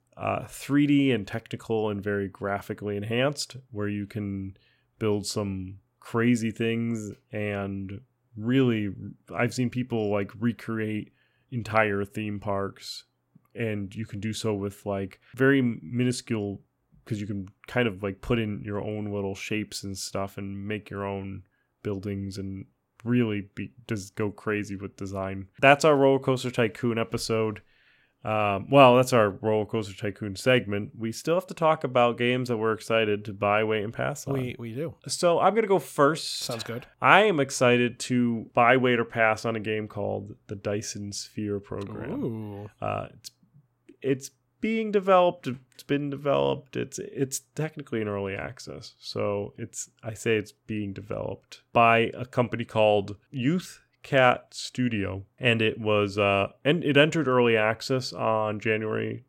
uh, 3d and technical and very graphically enhanced where you can build some crazy things and really i've seen people like recreate entire theme parks and you can do so with like very minuscule, because you can kind of like put in your own little shapes and stuff and make your own buildings and really be, just go crazy with design. That's our roller coaster tycoon episode. Um, well, that's our roller coaster tycoon segment. We still have to talk about games that we're excited to buy, wait, and pass on. We, we do, so I'm gonna go first. Sounds good. I am excited to buy, wait, or pass on a game called the Dyson Sphere program. Ooh. Uh, it's it's being developed it's been developed it's it's technically in early access. So it's I say it's being developed by a company called Youth Cat Studio and it was uh and it entered early access on January